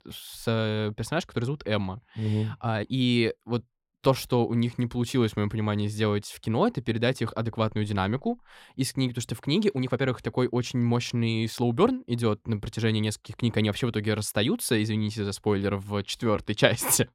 с персонажем, который зовут Эмма. Mm-hmm. А, и вот то, что у них не получилось, в моем понимании, сделать в кино это передать их адекватную динамику из книги. Потому что в книге у них, во-первых, такой очень мощный слоуберн идет на протяжении нескольких книг, они вообще в итоге расстаются. Извините за спойлер в четвертой части.